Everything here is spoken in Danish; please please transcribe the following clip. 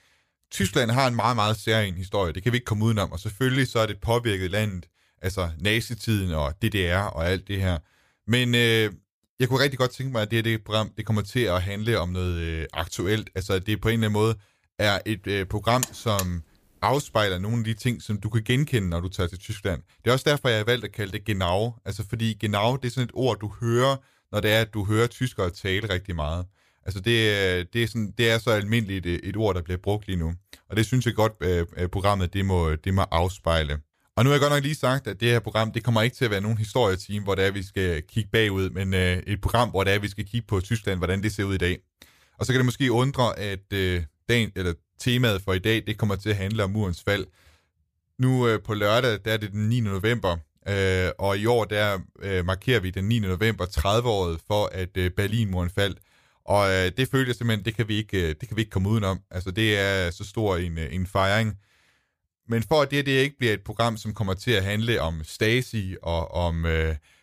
Tyskland har en meget, meget særlig historie, det kan vi ikke komme udenom, og selvfølgelig så er det et påvirket land, altså nazitiden og DDR og alt det her. Men øh, jeg kunne rigtig godt tænke mig, at det her det program det kommer til at handle om noget øh, aktuelt, altså at det på en eller anden måde er et øh, program, som afspejler nogle af de ting, som du kan genkende, når du tager til Tyskland. Det er også derfor, jeg har valgt at kalde det genau. Altså fordi genau det er sådan et ord, du hører, når det er, at du hører tyskere tale rigtig meget. Altså det, det, er, sådan, det er så almindeligt et, et ord, der bliver brugt lige nu. Og det synes jeg godt, programmet det må, det må afspejle. Og nu har jeg godt nok lige sagt, at det her program, det kommer ikke til at være nogen historie-team, hvor det er, vi skal kigge bagud, men et program, hvor der er, vi skal kigge på Tyskland, hvordan det ser ud i dag. Og så kan det måske undre, at eller temaet for i dag, det kommer til at handle om murens fald. Nu øh, på lørdag der er det den 9. november øh, og i år der øh, markerer vi den 9. november 30-året for at øh, Berlin muren faldt. Og øh, det føler jeg simpelthen, det kan, vi ikke, øh, det kan vi ikke komme udenom. Altså det er så stor en, øh, en fejring. Men for at det, det ikke bliver et program, som kommer til at handle om Stasi og om